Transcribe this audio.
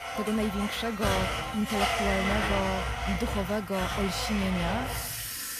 tego największego intelektualnego, duchowego olśnienia